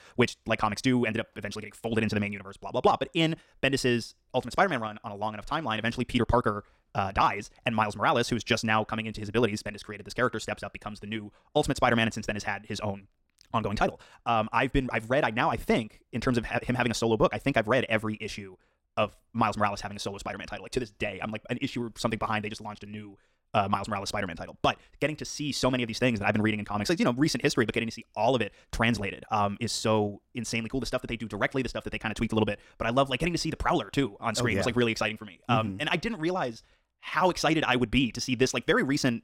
which like comics do ended up eventually getting folded into the main universe blah blah blah but in bendis's ultimate spider-man run on a long enough timeline eventually peter parker uh, dies and miles morales who is just now coming into his abilities bendis created this character steps up becomes the new ultimate spider-man and since then has had his own ongoing title um, I've been, I've read, I now, I think, in terms of ha- him having a solo book, I think I've read every issue of Miles Morales having a solo Spider Man title. Like to this day, I'm like an issue or something behind, they just launched a new uh, Miles Morales Spider Man title. But getting to see so many of these things that I've been reading in comics, like, you know, recent history, but getting to see all of it translated um, is so insanely cool the stuff that they do directly the stuff that they kind of tweaked a little bit but i love like getting to see the prowler too on screen oh, yeah. it was like really exciting for me mm-hmm. um and i didn't realize how excited i would be to see this like very recent